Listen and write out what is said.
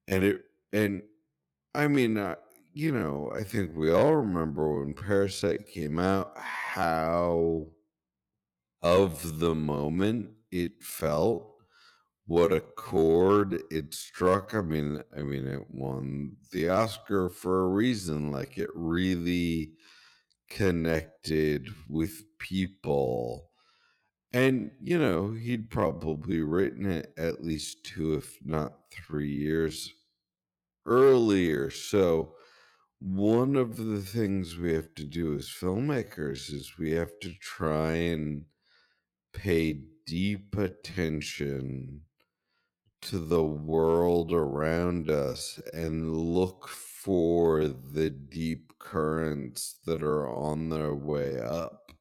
and it and i mean you know i think we all remember when parasite came out how of the moment it felt what a chord it struck i mean i mean it won the oscar for a reason like it really connected with people and you know he'd probably written it at least 2 if not 3 years earlier so one of the things we have to do as filmmakers is we have to try and pay deep attention to the world around us and look for the deep currents that are on their way up.